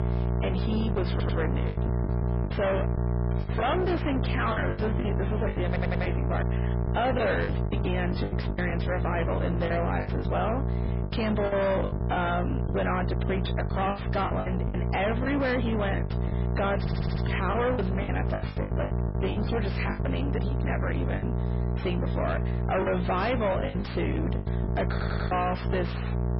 and he was renewed so from this encounter this is the this is like the amazing part others began to experience revival in their lives as well campbell um, went on to preach across Scotland and everywhere he went, God's power was manifested. Like things were just happening that he'd never even seen before. A revival ensued across this